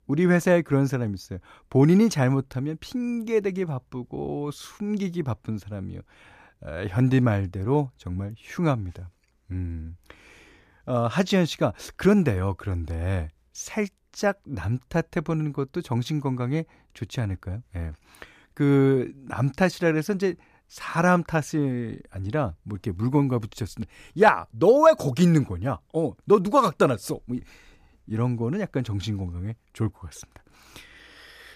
우리 회사에 그런 사람이 있어요. 본인이 잘못하면 핑계대기 바쁘고 숨기기 바쁜 사람이요. 어, 현디 말대로 정말 흉합니다. 음. 어, 하지현 씨가, 그런데요, 그런데, 살짝 남탓해보는 것도 정신건강에 좋지 않을까요? 예. 그, 남탓이라 그래서 이제 사람탓이 아니라, 뭐 이렇게 물건과 붙였서습니다 야! 너왜 거기 있는 거냐? 어, 너 누가 갖다 놨어? 뭐, 이런 거는 약간 정신건강에 좋을 것 같습니다.